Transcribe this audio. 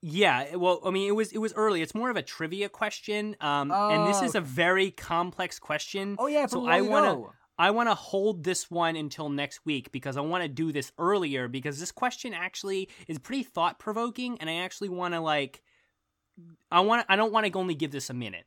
yeah well i mean it was it was early it's more of a trivia question um oh. and this is a very complex question oh yeah I probably so i really want to i want to hold this one until next week because i want to do this earlier because this question actually is pretty thought provoking and i actually want to like i want i don't want to only give this a